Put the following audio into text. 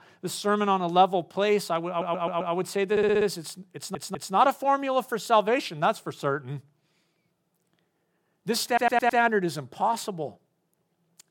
the sermon on a level place, i, w- I would say this, it's, it's not a formula for salvation, that's for certain. this standard is impossible.